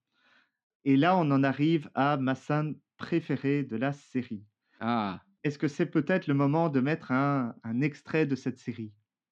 Et là, on en arrive à ma scène préférée de la série. Ah. Est-ce que c'est peut-être le moment de mettre un, un extrait de cette série?